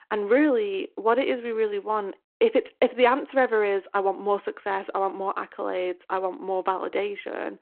and really what it is we really want if it's if the answer ever is i want more success i want more accolades i want more validation